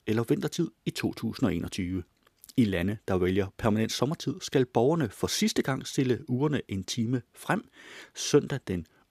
eller vintertid i 2021. I lande, der vælger permanent sommertid, skal borgerne for sidste gang stille ugerne en time frem søndag den